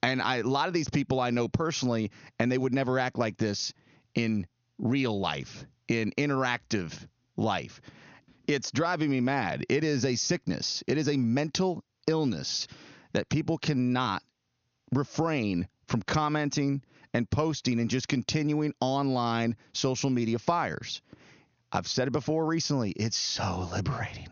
And I, a lot of these people I know personally, and they would never act like this in real life, in interactive life. It's driving me mad. It is a sickness, it is a mental illness that people cannot. Refrain from commenting and posting, and just continuing online social media fires. I've said it before. Recently, it's so